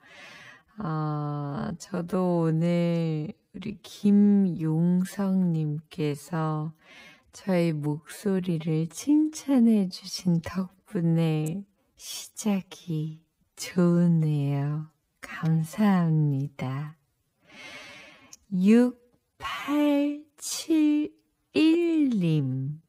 어, 저도 오늘 우리 김용성님께서 저의 목소리를 칭찬해 주신 덕분에 시작이 좋으네요. 감사합니다. 6871님.